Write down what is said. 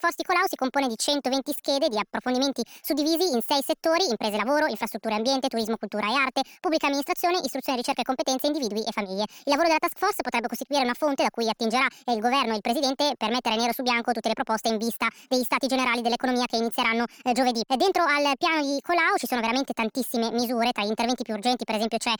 Force di Colau si compone di 120 schede di approfondimenti suddivisi in sei settori, imprese e lavoro, infrastrutture e ambiente, turismo, cultura e arte, pubblica amministrazione, istruzione, ricerca e competenze, individui e famiglie. Il lavoro della Task Force potrebbe costituire una fonte da cui attingerà il Governo e il Presidente per mettere nero su bianco tutte le proposte in vista degli stati generali dell'economia che inizieranno eh, giovedì. E dentro al piano di Colau ci sono veramente tantissime misure. Tra gli interventi più urgenti, per esempio, c'è